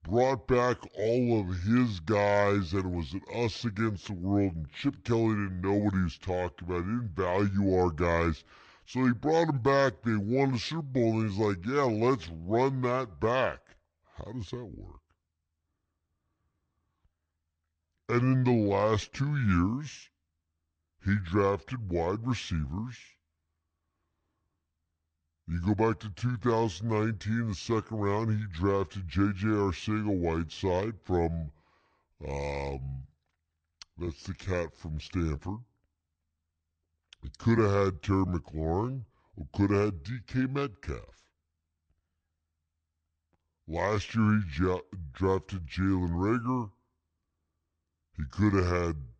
brought back all of his guys and it was an Us against the World, and Chip Kelly didn't know what he was talking about. He didn't value our guys. So he brought them back. They won a the Super Bowl, and he's like, Yeah, let's run that back. How does that work? And in the last two years, he drafted wide receivers. You go back to 2019, the second round, he drafted J.J. Arcega-Whiteside from, um, that's the cat from Stanford. He could have had Terry McLaurin or could have had D.K. Metcalf. Last year, he drafted Jalen Rager. He could have had,